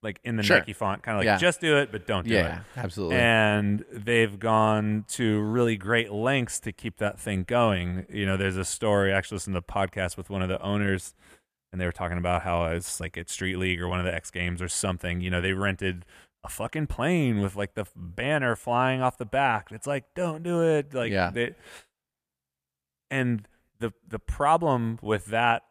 like in the sure. Nike font, kind of like yeah. just do it, but don't do yeah, it. Yeah, absolutely. And they've gone to really great lengths to keep that thing going. You know, there's a story, I actually, listened to the podcast with one of the owners, and they were talking about how it's like at Street League or one of the X Games or something. You know, they rented a fucking plane with like the f- banner flying off the back. It's like, don't do it. Like, yeah. They, and the the problem with that